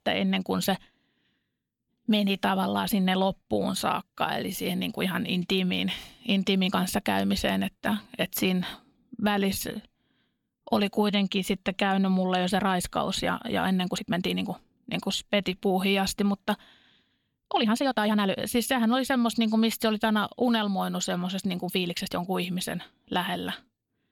ennen kuin se meni tavallaan sinne loppuun saakka, eli siihen niin kuin ihan intiimiin, intiimiin, kanssa käymiseen, että, että, siinä välissä oli kuitenkin sitten käynyt mulle jo se raiskaus ja, ja ennen kuin sit mentiin niin kuin, niin kuin asti, mutta olihan se jotain ihan äly, siis sehän oli semmoista, niin mistä oli aina unelmoinut semmoisesta niin fiiliksestä jonkun ihmisen lähellä,